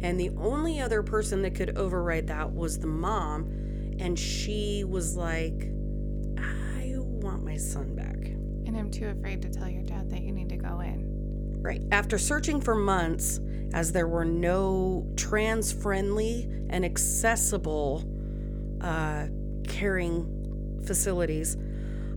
And the only other person that could override that was the mom. And she was like, I want my son back. And I'm too afraid to tell your dad that you need to go in. Right after searching for months, as there were no trans-friendly and accessible uh, caring facilities,